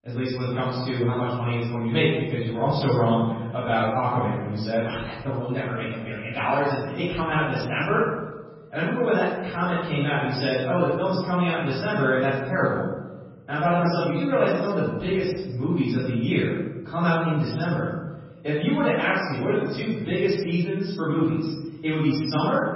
at least when it comes to how much money it's going to make because you were also wrong about aquaman when you said oh, that film will never make a billion dollars and it come out in december and I remember when that comment came out and you said, oh, the film's coming out in December and that's terrible. And I thought to myself, you do realize that some of the biggest movies of the year come out in December. If you were to ask me what are the two biggest seasons for movies, it would be summer